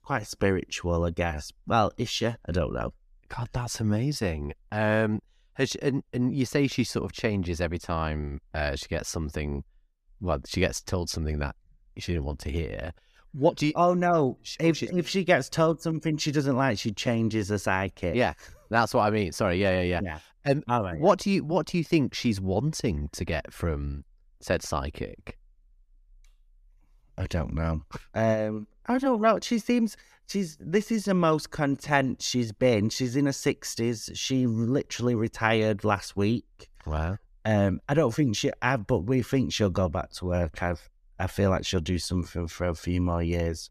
quite spiritual, I guess. Well, is she I don't know. God, that's amazing. Um she, and, and you say she sort of changes every time uh, she gets something well, she gets told something that she didn't want to hear. What do you Oh no. If, if she gets told something she doesn't like she changes her psychic. Yeah. That's what I mean. Sorry. Yeah, yeah, yeah. And yeah. um, oh, right, what yeah. do you what do you think she's wanting to get from said psychic? I don't know. Um I don't know. She seems she's this is the most content she's been. She's in her 60s. She literally retired last week. Wow. Um I don't think she I, but we think she'll go back to work. I've, I feel like she'll do something for a few more years.